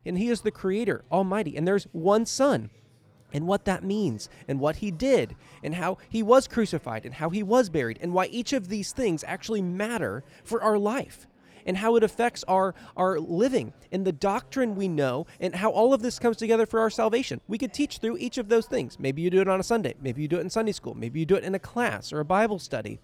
and he is the creator almighty and there's one son and what that means and what he did and how he was crucified and how he was buried and why each of these things actually matter for our life and how it affects our our living and the doctrine we know and how all of this comes together for our salvation we could teach through each of those things maybe you do it on a sunday maybe you do it in sunday school maybe you do it in a class or a bible study